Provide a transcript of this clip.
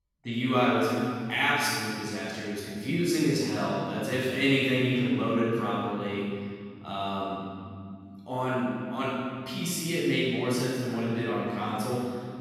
the ui was an absolute disaster it was confusing as hell that's if anything even loaded properly um on on pc it made more sense than what it did on console